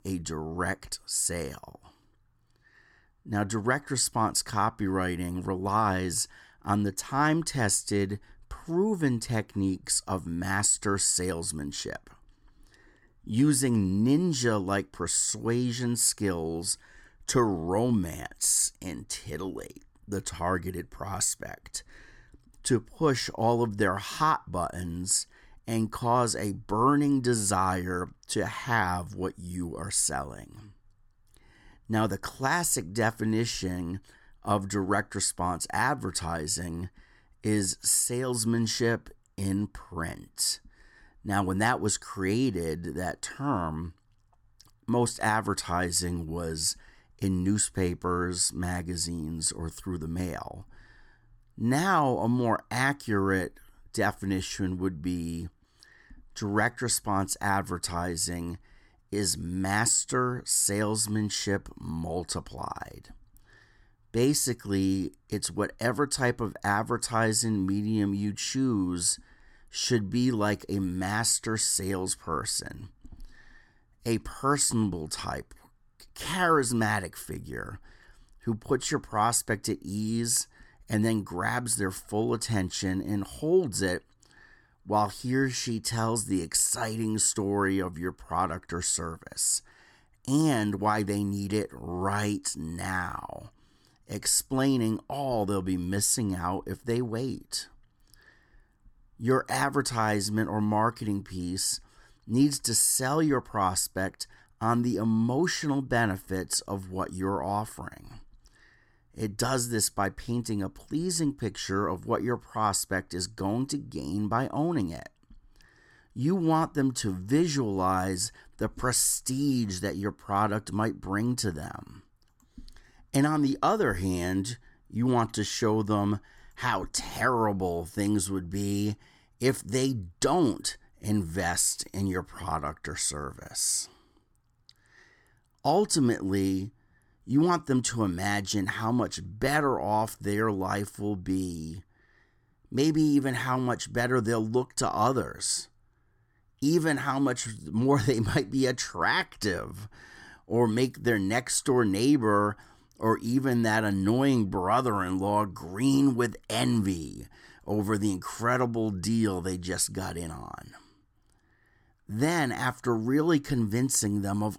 a direct sale. Now, direct response copywriting relies on the time tested, proven techniques of master salesmanship. Using ninja like persuasion skills to romance and titillate the targeted prospect, to push all of their hot buttons and cause a burning desire to have what you are selling. Now, the classic definition of direct response advertising is salesmanship in print. Now, when that was created, that term, most advertising was in newspapers, magazines, or through the mail. Now, a more accurate definition would be direct response advertising is master salesmanship multiplied. Basically, it's whatever type of advertising medium you choose should be like a master salesperson, a personable type, charismatic figure who puts your prospect at ease and then grabs their full attention and holds it while he or she tells the exciting story of your product or service, and why they need it right now, explaining all they'll be missing out if they wait. Your advertisement or marketing piece needs to sell your prospect on the emotional benefits of what you're offering. It does this by painting a pleasing picture of what your prospect is going to gain by owning it. You want them to visualize the prestige that your product might bring to them. And on the other hand, you want to show them. How terrible things would be if they don't invest in your product or service. Ultimately, you want them to imagine how much better off their life will be, maybe even how much better they'll look to others, even how much more they might be attractive or make their next door neighbor. Or even that annoying brother in law green with envy over the incredible deal they just got in on. Then, after really convincing them of